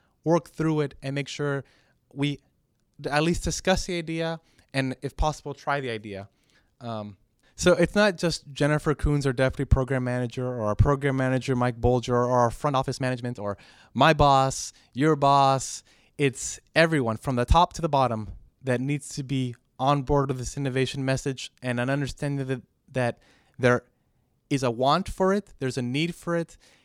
work through it and make sure we at least discuss the idea and, if possible, try the idea. Um, so, it's not just Jennifer Coons, our deputy program manager, or our program manager, Mike Bolger, or our front office management, or my boss, your boss. It's everyone from the top to the bottom that needs to be on board of this innovation message and an understanding that, that there is a want for it, there's a need for it,